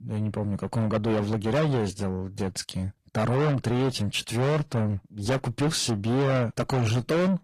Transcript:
я не помню, в каком году я в лагеря ездил в детские, втором, третьем, четвертом. Я купил себе такой жетон,